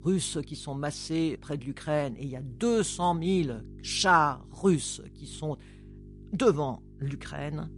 russes qui sont massées près de l'Ukraine et il y a 200 000 chars russes qui sont devant l'ukraine